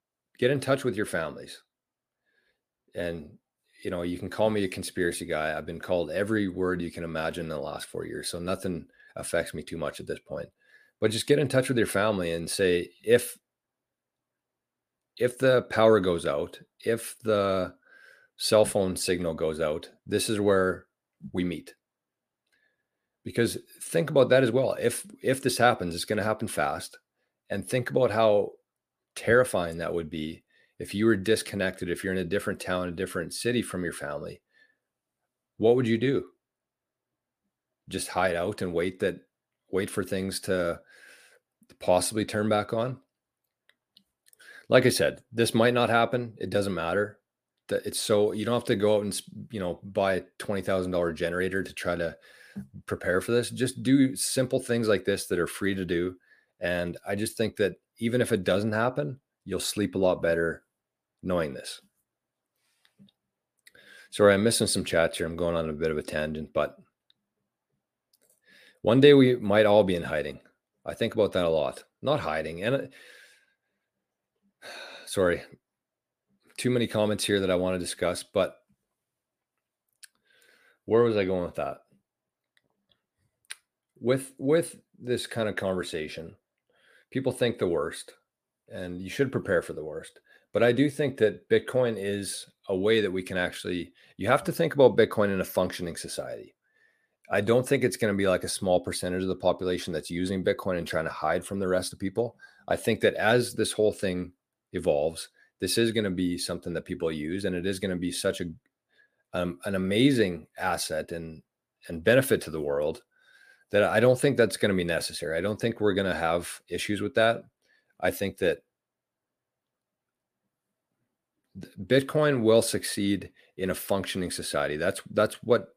get in touch with your families and you know you can call me a conspiracy guy i've been called every word you can imagine in the last four years so nothing affects me too much at this point but just get in touch with your family and say if if the power goes out if the cell phone signal goes out this is where we meet because think about that as well if if this happens it's going to happen fast and think about how terrifying that would be if you were disconnected if you're in a different town a different city from your family what would you do just hide out and wait that wait for things to, to possibly turn back on like i said this might not happen it doesn't matter That it's so you don't have to go out and you know buy a twenty thousand dollar generator to try to prepare for this, just do simple things like this that are free to do. And I just think that even if it doesn't happen, you'll sleep a lot better knowing this. Sorry, I'm missing some chats here, I'm going on a bit of a tangent, but one day we might all be in hiding. I think about that a lot, not hiding, and sorry. Too many comments here that I want to discuss, but where was I going with that? With with this kind of conversation, people think the worst and you should prepare for the worst, but I do think that Bitcoin is a way that we can actually you have to think about Bitcoin in a functioning society. I don't think it's going to be like a small percentage of the population that's using Bitcoin and trying to hide from the rest of people. I think that as this whole thing evolves, this is going to be something that people use and it is going to be such a um, an amazing asset and, and benefit to the world that I don't think that's going to be necessary. I don't think we're going to have issues with that. I think that Bitcoin will succeed in a functioning society. That's that's what